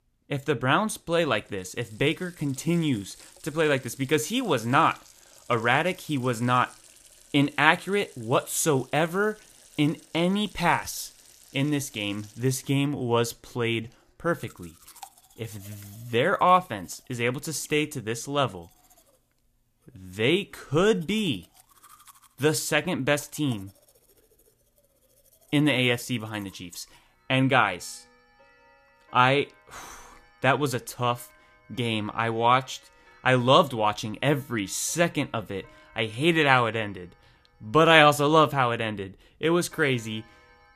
if the Browns play like this, if Baker continues to play like this because he was not erratic, he was not inaccurate whatsoever in any pass in this game. This game was played perfectly if their offense is able to stay to this level they could be the second best team in the AFC behind the Chiefs and guys i that was a tough game i watched i loved watching every second of it i hated how it ended but i also love how it ended it was crazy